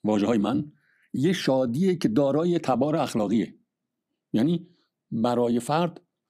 واژه های من یه شادیه که دارای تبار اخلاقیه یعنی برای فرد